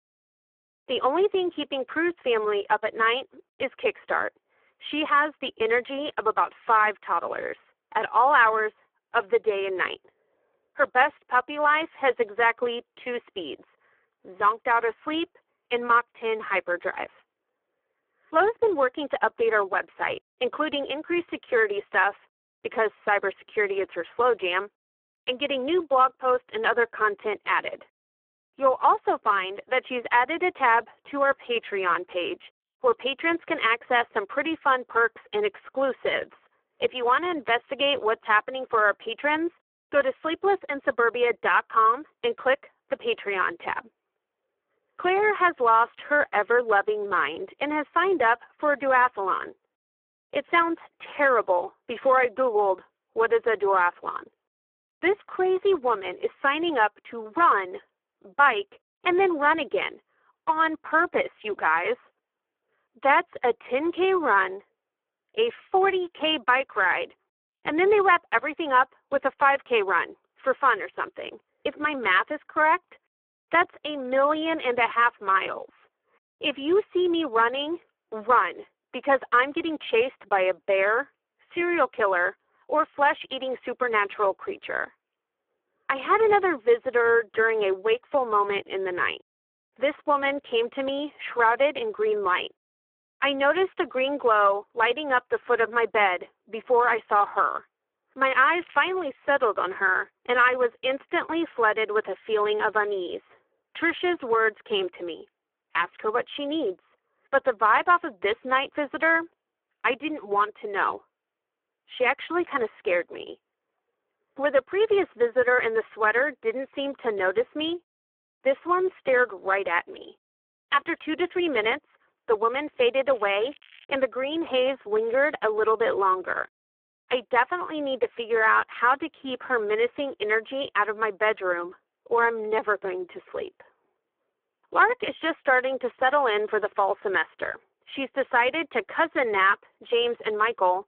The only thing keeping Prue's family up at night is Kickstart. She has the energy of about five toddlers. At all hours of the day and night. Her best puppy life has exactly two speeds zonked out of sleep and Mach 10 hyperdrive. Lo's been working to update our website, including increased security stuff because cybersecurity is her slow jam and getting new blog posts and other content added. You'll also find that she's added a tab to our Patreon page where patrons can access some pretty fun perks and exclusives. If you want to investigate what's happening for our patrons, go to sleeplessinsuburbia.com and click the Patreon tab. Claire has lost her ever loving mind and has signed up for a duathlon. It sounds terrible before I Googled, what is a duathlon? This crazy woman is signing up to run, bike, and then run again on purpose, you guys. That's a 10K run. A 40K bike ride, and then they wrap everything up with a 5K run for fun or something. If my math is correct, that's a million and a half miles. If you see me running, run, because I'm getting chased by a bear, serial killer, or flesh eating supernatural creature. I had another visitor during a wakeful moment in the night. This woman came to me shrouded in green light. I noticed the green glow lighting up the foot of my bed before I saw her. My eyes finally settled on her, and I was instantly flooded with a feeling of unease. Trisha's words came to me ask her what she needs. But the vibe off of this night visitor, I didn't want to know. She actually kind of scared me. Where the previous visitor in the sweater didn't seem to notice me, this one stared right at me. After two to three minutes, the woman faded away and the green haze lingered a little bit longer. I definitely need to figure out how to keep her menacing energy out of my bedroom or I'm never going to sleep. Lark is just starting to settle in for the fall semester. She's decided to cousin Nap, James, and Michael